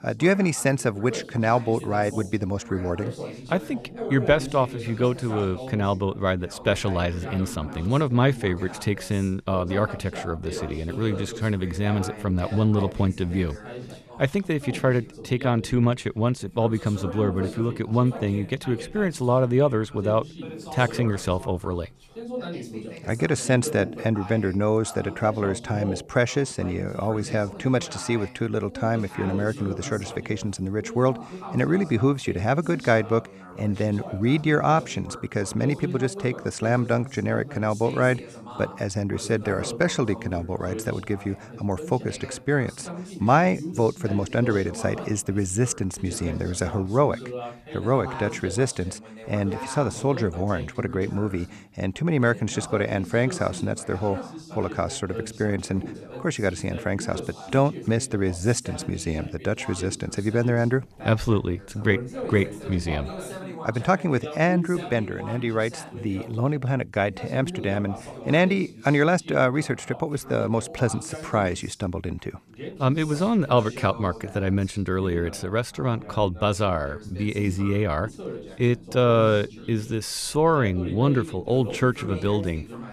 Uh, do you have any sense of which canal boat ride would be the most rewarding? I think you're best off if you go to a canal boat ride that specializes in something. One of my favorites takes in uh, the architecture of the city, and it really just kind of examines it from that one little point of view. I think that if you try to take on too much at once, it all becomes a blur. But if you look at one thing, you get to experience a lot of the others without taxing yourself overly. I get a sense that Andrew Bender knows that a traveler's time is precious, and you always have too much to see with too little time if you're an American with the shortest vacations in the rich world. And it really behooves you to have a good guidebook and then read your options because many people just take the slam dunk generic canal boat ride. But as Andrew said, there are specialty canal boat rides that would give you a more focused experience. My vote for the most underrated site is the Resistance Museum. There was a heroic, heroic Dutch resistance, and if you saw the Soldier of Orange, what a great movie! And too many Americans just go to Anne Frank's house, and that's their whole Holocaust sort of experience. And of course, you got to see Anne Frank's house, but don't miss the Resistance Museum, the Dutch resistance. Have you been there, Andrew? Absolutely, it's a great, great museum. I've been talking with Andrew Bender, and Andy writes the Lonely Planet Guide to Amsterdam. And, and Andy, on your last uh, research trip, what was the most pleasant surprise you stumbled into? Um, it was on the Albert Cuyp Market that I mentioned earlier. It's a restaurant called Bazaar, Bazar, B A Z A R. It uh, is this soaring, wonderful old church of a building.